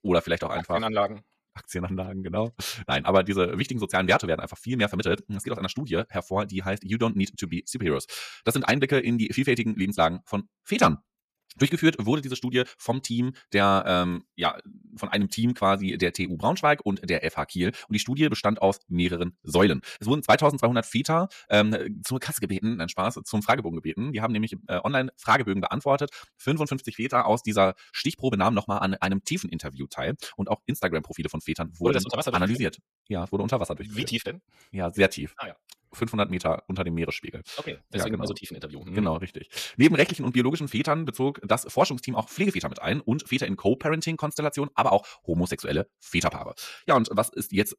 oder vielleicht auch einfach Aktienanlagen. Aktienanlagen, genau. Nein, aber diese wichtigen sozialen Werte werden einfach viel mehr vermittelt. Das geht aus einer Studie hervor, die heißt "You don't need to be superheroes". Das sind Einblicke in die vielfältigen Lebenslagen von Vätern. Durchgeführt wurde diese Studie vom Team der, ähm, ja, von einem Team quasi der TU Braunschweig und der FH Kiel. Und die Studie bestand aus mehreren Säulen. Es wurden 2200 Väter ähm, zur Kasse gebeten, nein Spaß, zum Fragebogen gebeten. Die haben nämlich äh, Online-Fragebögen beantwortet. 55 Väter aus dieser Stichprobe nahmen nochmal an einem tiefen Interview teil. Und auch Instagram-Profile von Vätern wurden wurde das unter analysiert. Ja, es wurde unter Wasser durchgeführt. Wie tief denn? Ja, sehr tief. Ah ja. 500 Meter unter dem Meeresspiegel. Okay, deswegen also ja, genau. tiefen Interview. Hm. Genau, richtig. Neben rechtlichen und biologischen Vätern bezog das Forschungsteam auch Pflegeväter mit ein und Väter in co parenting konstellation aber auch homosexuelle Väterpaare. Ja, und was ist jetzt